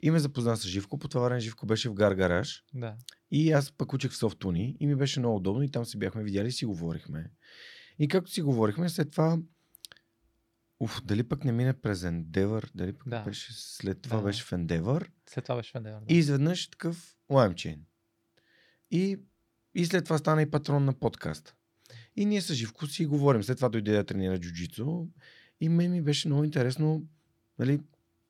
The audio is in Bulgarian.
И ме запозна с Живко, по това време Живко беше в Гар Гараж. Да. И аз пък учех Софтуни и ми беше много удобно и там се бяхме видяли и си говорихме. И както си говорихме, след това Уф, дали пък не мине през Ендевър, Дали пък да. след да, беше да. след това беше в След това беше в И изведнъж такъв лаймчейн. И, и, след това стана и патрон на подкаста. И ние съживко живко си говорим. След това дойде да тренира джуджицо. И ме ми беше много интересно нали,